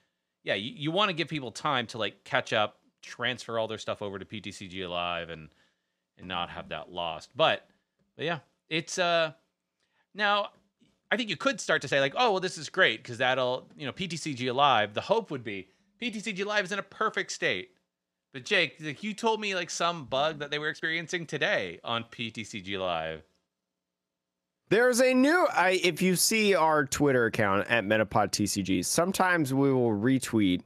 yeah you, you want to give people time to like catch up, transfer all their stuff over to PTCG alive and and not have that lost but, but yeah it's uh now I think you could start to say like oh well, this is great because that'll you know PTCG alive the hope would be PTCG live is in a perfect state. But Jake, like you told me, like some bug that they were experiencing today on PTCG Live. There's a new. I if you see our Twitter account at Metapod sometimes we will retweet